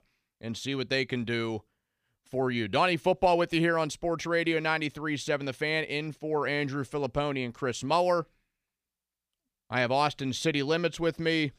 and see what they can do for you. Donnie Football with you here on Sports Radio 93.7 The Fan in for Andrew Filipponi and Chris Muller. I have Austin City Limits with me